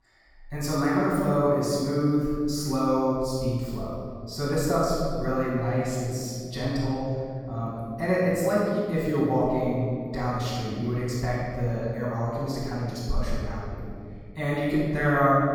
And so laminar flow is smooth, slow speed flow. So this stuff's really nice. It's gentle. Um, and it, it's like if you're walking down the street, you would expect the air molecules to kind of just push around you. And you can, there are